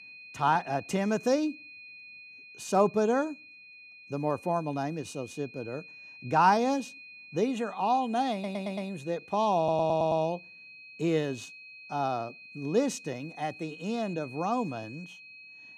Timothy, Sopater, the more formal name is Sosipater, Gaius. These are all names that Paul is uh, listing at the end of Romans,